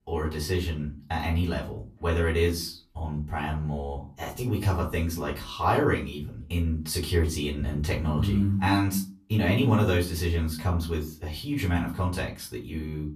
or a decision at any level, whether it is on prem, or I think we cover things like hiring, even in security and, and technology, mm. and you know, any one of those decisions comes with a huge amount of context that you